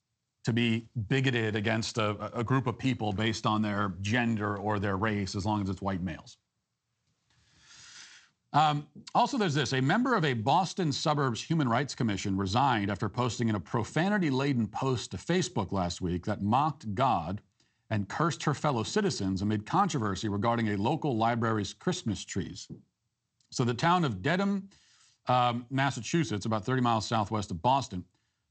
to be bigoted against a, a group of people based on their gender or their race, as long as it's white males. Um, also, there's this. A member of a Boston suburbs human rights commission resigned after posting in a profanity-laden post to Facebook last week that mocked God and cursed her fellow citizens amid controversy regarding a local library's Christmas trees. So the town of Dedham... Um, Massachusetts, about 30 miles southwest of Boston,